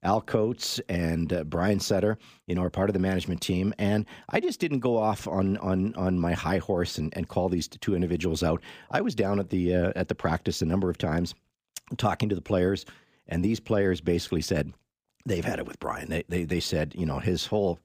Al Coates and uh, Brian Sutter, you know, are part of the management team. And I just didn't go off on on on my high horse and, and call these two individuals out. I was down at the uh, at the practice a number of times, talking to the players, and these players basically said, they 've had it with brian they, they, they said you know his whole